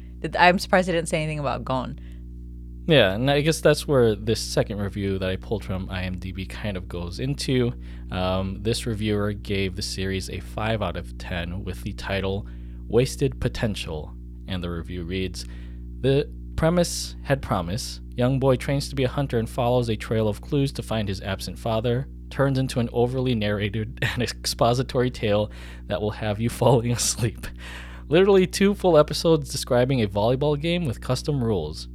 That I'm surprised they didn't say anything about gone Yeah, and I guess that's where this second review that I pulled from IMDB kind of goes into. Um, this reviewer gave the series a five out of ten with the title Wasted Potential. And the review reads, the Premise had promise. Young boy trains to be a hunter and follows a trail of clues to find his absent father. Turns into an overly narrated and expository tale that will have you falling asleep. Literally, two full episodes describing a volleyball game with custom rules.